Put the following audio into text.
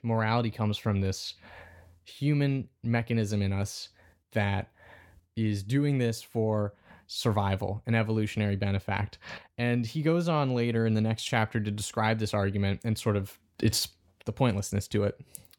morality comes from this human mechanism in us that is doing this for survival an evolutionary benefact and he goes on later in the next chapter to describe this argument and sort of it's the pointlessness to it